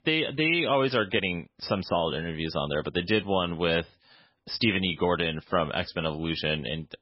they always are getting some solid interviews on there, but they did one with Stephen E. Gordon from X-Men Evolution, and